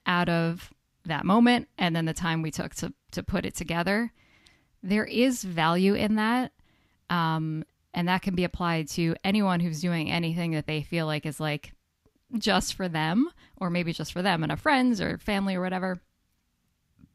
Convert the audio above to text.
out of that moment, and then the time we took to to put it together. There is value in that, um, and that can be applied to anyone who's doing anything that they feel like is like just for them, or maybe just for them and a friends or family or whatever.